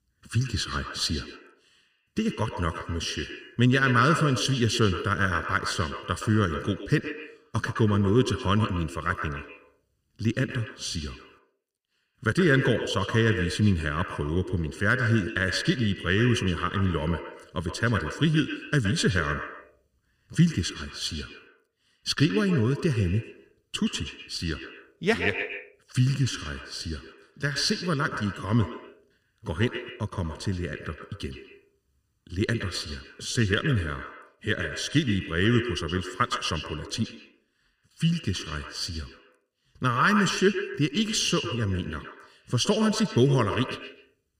Filkesrej siger. Det er godt nok, monsieur, men jeg er meget for en svigersøn, der er arbejdsom, der fører en god pen og kan gå mig noget til hånd i mine forretninger. Leander siger. Hvad det angår, så kan jeg vise min herre prøver på min færdighed af afskillige breve, som jeg har i min lomme, og vil tage mig den frihed at vise herren. Filkesrej siger. Skriver I noget derhenne? Tutti siger. Ja. Filkesrej siger lad os se, hvor langt de er kommet. Går hen og kommer til Leander igen. Leander siger, se her, min herre. Her er i breve på såvel fransk som på latin. Filgeschrej siger, nej, monsieur, det er ikke så, jeg mener. Forstår han sit bogholderi?